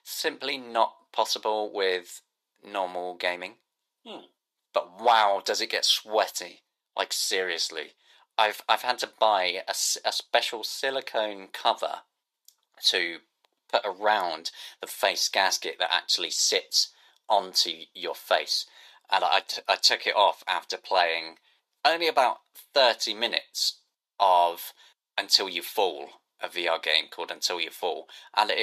simply not possible with normal gaming hmm. But wow, does it get sweaty? Like seriously, I've I've had to buy a, a special silicone cover to put around the face gasket that actually sits onto your face. And I, t- I took it off after playing only about thirty minutes of "Until You Fall," a VR game called "Until You Fall," and it